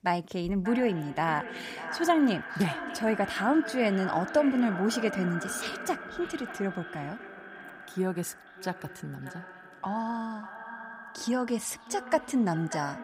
마이케이는 무료입니다. 소장님, 네. 저희가 다음 주에는 어떤 분을 모시게 되는지 살짝 힌트를 드려볼까요? 기억의 습작 같은 남자? 아, 어, 기억의 습작 같은 남자.